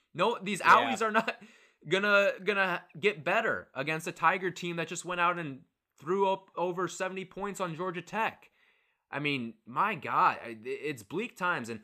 No, these yeah. Owls are not gonna gonna get better against a Tiger team that just went out and threw up over seventy points on Georgia Tech. I mean, my God, it's bleak times. And